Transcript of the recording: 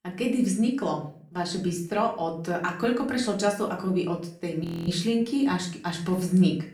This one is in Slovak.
A kedy vzniklo vaše bystro od, a koľko prešlo času ako by od tej myšlienky až, až po vznik?